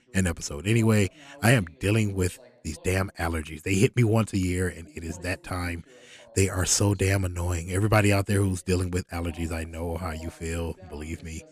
an episode. Anyway, I am dealing with these damn allergies. They hit me once a year, and it is that time. They are so damn annoying. Everybody out there who's dealing with allergies, I know how you feel. Believe me.